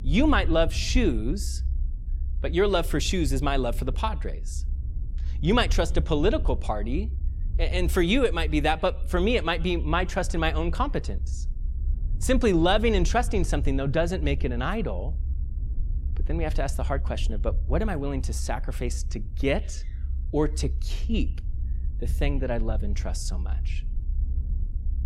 you might love shoes but your love for shoes is my love for the padres you might trust a political party and for you it might be that but for me it might be my trust in my own competence simply loving and trusting something though doesn't make it an idol but then we have to ask the hard question of but what am i willing to sacrifice to get or to keep the thing that I love and trust so much.